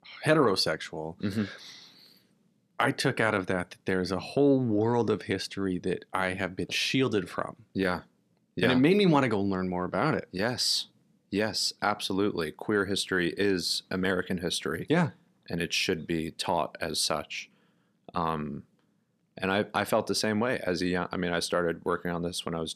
heterosexual, mm-hmm. I took out of that that there's a whole world of history that I have been shielded from. Yeah. yeah, and it made me want to go learn more about it. Yes, yes, absolutely. Queer history is American history. Yeah, and it should be taught as such. Um, and I, I felt the same way as a young. I mean, I started working on this when I was